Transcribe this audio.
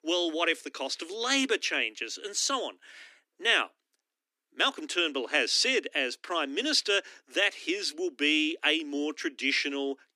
well, what if the cost of labor changes and so on. Now, Malcolm Turnbull has said as Prime Minister that his will be a more traditional,